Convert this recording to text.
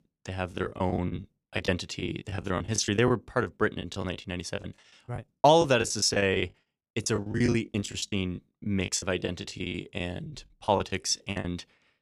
They have their own identity. They have their own history. They were part of Britain until 1997. Right. All of that is to say, it's a really interesting mix of identity and politics and.